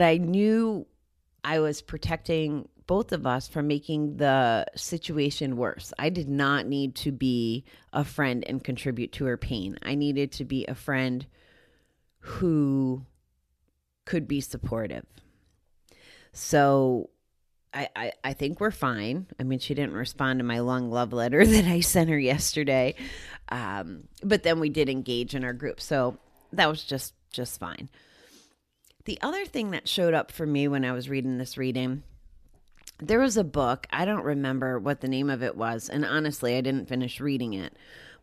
I knew I was protecting both of us from making the situation worse. I did not need to be a friend and contribute to her pain. I needed to be a friend who could be supportive. So I I, I think we're fine. I mean, she didn't respond to my long love letter that I sent her yesterday, um, but then we did engage in our group. So that was just just fine. The other thing that showed up for me when I was reading this reading, there was a book, I don't remember what the name of it was, and honestly, I didn't finish reading it,